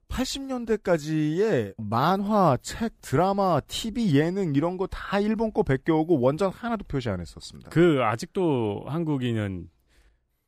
80년대까지의 만화, 책, 드라마, TV 예능 이런 거다 일본 거베겨오고 원전 하나도 표시 안 했었습니다. 그 아직도 한국인은